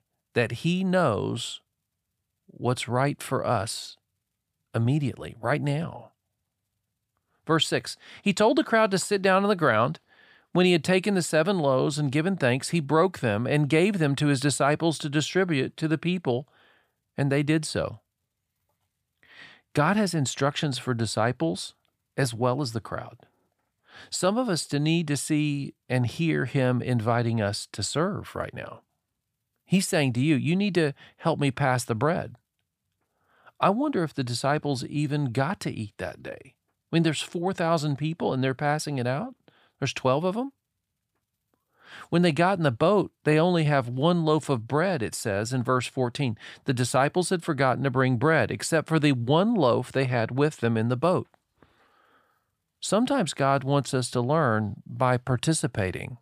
that He knows what's right for us immediately, right now. Verse 6 He told the crowd to sit down on the ground. When He had taken the seven loaves and given thanks, He broke them and gave them to His disciples to distribute to the people, and they did so. God has instructions for disciples as well as the crowd. Some of us need to see and hear him inviting us to serve right now. He's saying to you, You need to help me pass the bread. I wonder if the disciples even got to eat that day. I mean, there's 4,000 people and they're passing it out. There's 12 of them. When they got in the boat, they only have one loaf of bread, it says in verse 14. The disciples had forgotten to bring bread except for the one loaf they had with them in the boat. Sometimes God wants us to learn by participating,